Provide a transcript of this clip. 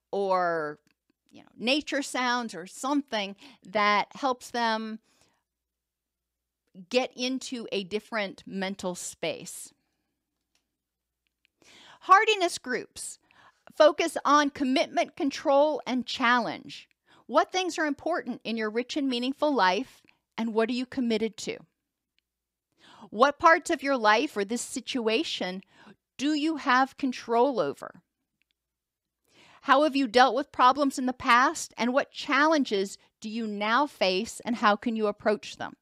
or you know nature sounds or something that helps them get into a different mental space hardiness groups Focus on commitment, control, and challenge. What things are important in your rich and meaningful life, and what are you committed to? What parts of your life or this situation do you have control over? How have you dealt with problems in the past, and what challenges do you now face, and how can you approach them?